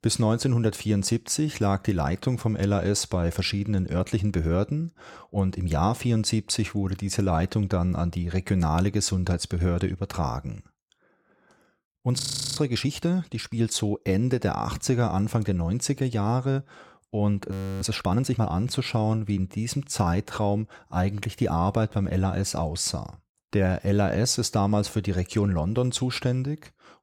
Bis 1974 lag die Leitung vom LAS bei verschiedenen örtlichen Behörden und im Jahr 74 wurde diese Leitung dann an die regionale Gesundheitsbehörde übertragen. Unsere Geschichte, die spielt so Ende der 80er, Anfang der 90er Jahre und es ist spannend, sich mal anzuschauen, wie in diesem Zeitraum eigentlich die Arbeit beim LAS aussah. Der LAS ist damals für die Region London zuständig